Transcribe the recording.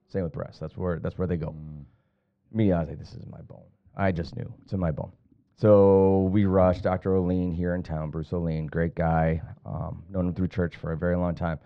Same with breast. That's where that's where they go. Mm-hmm. Me, I was like, this is my bone. I just knew it's in my bone. So we rushed Dr. O'Lean here in town, Bruce O'Lean, great guy. Um, known him through church for a very long time.